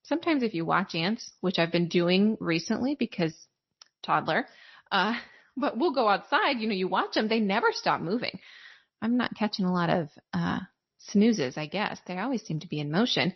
Sometimes, if you watch ants, which I've been doing recently because toddler, uh, but we'll go outside. You know, you watch them; they never stop moving. I'm not catching a lot of uh, snoozes. I guess they always seem to be in motion,